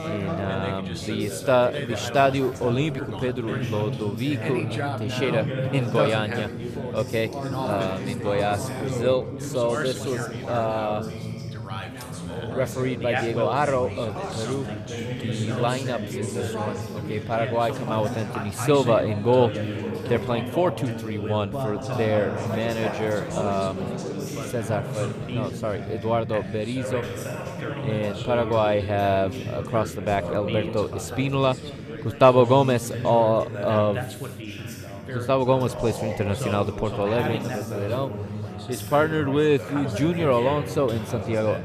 in um the the Stadio Olimpico Pedro Lodovico Teixeira in Goiânia okay um, in Goiás Brazil so this was uh, refereed by Diego Arro of Peru the lineups in this one okay Paraguay come out with Anthony Silva in goal they're playing 4231 for their manager um César Ferri- no sorry Eduardo Berizzo and Paraguay have across the back Alberto Espinola, Gustavo Gomez all of Gustavo Gomez plays for Internacional de Porto Alegre in the Brasileirão. is partnered with Junior Alonso and Santiago